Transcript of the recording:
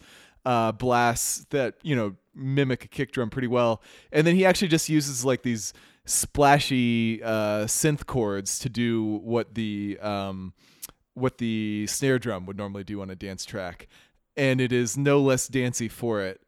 uh, blasts that you know mimic a kick drum pretty well. And then he actually just uses like these splashy uh, synth chords to do what the um, what the snare drum would normally do on a dance track, and it is no less dancey for it.